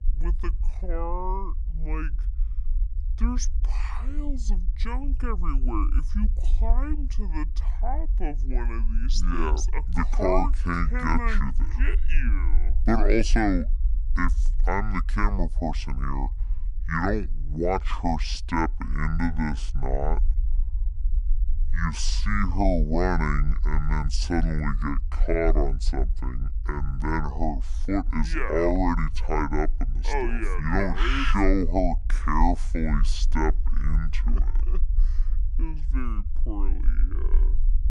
with a car I'm like there's piles of junk everywhere if you climb to the top of one of these things. Yeah. A the car, car can't get you there get you. but also if i'm the camera person here you don't watch her step into this knot. You see her running, and then suddenly get caught on something, and then her foot is yeah. already tied up in the oh, stuff. Yeah, you don't no, show her carefully step into it. it was very poorly, uh,